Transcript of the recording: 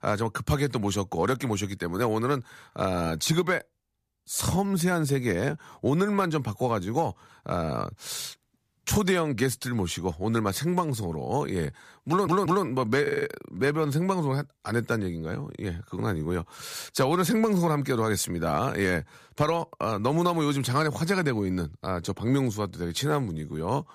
정말 급하게 또 모셨고 어렵게 모셨기 때문에 오늘은 지금의 섬세한 세계 에 오늘만 좀 바꿔가지고. 초대형 게스트를 모시고 오늘만 생방송으로 예 물론 뭐매 매번 생방송을 했, 안 했단 얘기인가요 예 그건 아니고요 자 오늘 생방송으로 함께 하도록 하겠습니다 예 바로 아, 너무너무 요즘 장안의 화제가 되고 있는 아저 박명수와도 되게 친한 분이고요